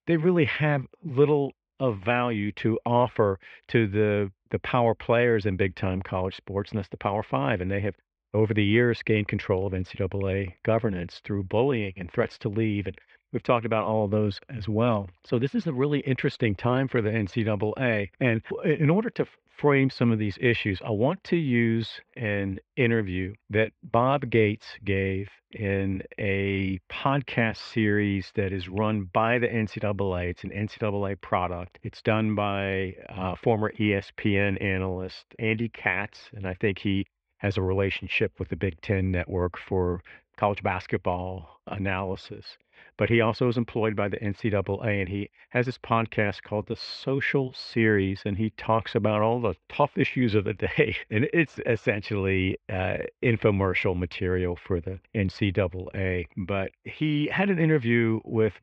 they really have little of value to offer to the the power players in big time college sports, and that's the power five. And they have over the years, gained control of NCAA governance through bullying and threats to leave. And we've talked about all of those as well. So, this is a really interesting time for the NCAA. And in order to frame some of these issues, I want to use an interview that Bob Gates gave in a podcast series that is run by the NCAA. It's an NCAA product, it's done by uh, former ESPN analyst Andy Katz. And I think he has a relationship with the Big Ten Network for college basketball analysis. But he also is employed by the NCAA and he has this podcast called The Social Series. And he talks about all the tough issues of the day. And it's essentially uh, infomercial material for the NCAA. But he had an interview with